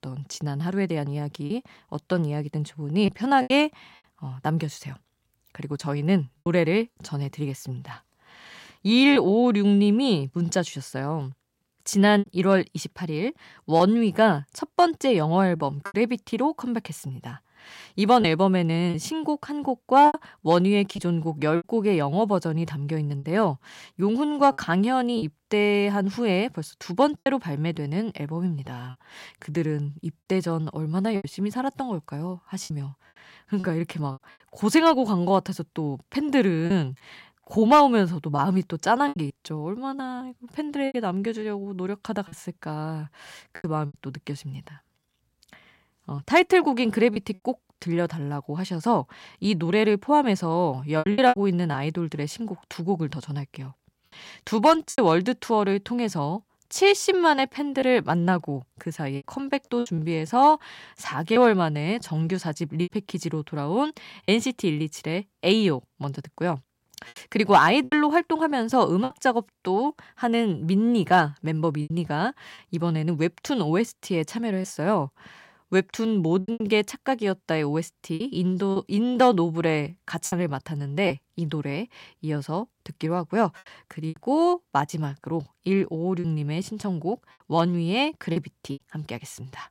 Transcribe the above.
지난 하루에 대한 이야기 어떤 이야기든 좋으니 편하게 어, 남겨주세요 그리고 저희는 노래를 전해 드리겠습니다. 2156 님이 문자 주셨어요. 지난 1월 28일 원위가 첫 번째 영어 앨범 그래비티로 컴백했습니다. 이번 앨범에는 신곡 한 곡과 원위의 기존 곡 10곡의 영어 버전이 담겨 있는데요. 용훈과 강현이 입대한 후에 벌써 두 번째로 발매되는 앨범입니다. 그들은 입대 전 얼마나 열심히 살았던 걸까요? 하시며 그러니까 이렇게 막 고생하고 간것 같아서 또 팬들은 고마우면서도 마음이 또 짠한 게 있죠. 얼마나 팬들에게 남겨주려고 노력하다 갔을까 그 마음이 또 느껴집니다. 어, 타이틀곡인 그래비티 꼭 들려달라고 하셔서 이 노래를 포함해서 열일하고 있는 아이돌들의 신곡 두 곡을 더 전할게요. 두 번째 월드투어를 통해서 70만의 팬들을 만나고 그 사이에 컴백도 준비해서 4개월 만에 정규 4집 리패키지로 돌아온 NCT127의 AO 먼저 듣고요. 그리고 아이들로 활동하면서 음악 작업도 하는 민니가, 멤버 민니가 이번에는 웹툰 OST에 참여를 했어요. 웹툰 모든 게 착각이었다의 ost 인더노블의 가창을 맡았는데 이 노래 이어서 듣기로 하고요. 그리고 마지막으로 1556님의 신청곡 원위의 그래비티 함께 하겠습니다.